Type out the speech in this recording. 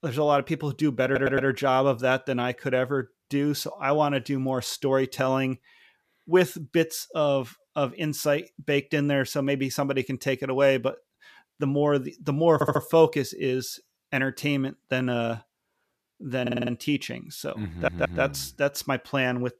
there's a lot of people who do a better job of that than I could ever do. So I want to do more storytelling with bits of, of insight baked in there, so maybe somebody can take it away. But the more the, the more focus is entertainment than uh, than teaching. So mm-hmm. that's that's my plan with